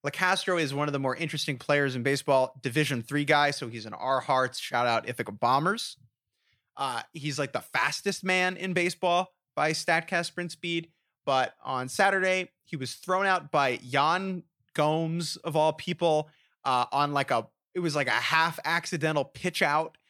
LaCastro is one of the more interesting players in baseball, division three guy. So he's an our hearts. Shout out Ithaca Bombers. Uh, he's like the fastest man in baseball by Statcast sprint speed. But on Saturday, he was thrown out by Jan Gomes of all people. Uh, on like a it was like a half accidental pitch out